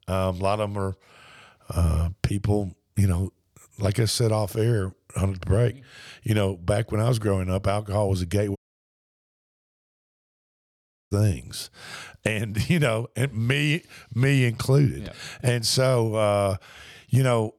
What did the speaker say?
Um, a lot of them are uh, people. You know, like I said off air on the break. You know, back when I was growing up, alcohol was a gateway things, and you know, and me me included. Yeah. And so, uh, you know.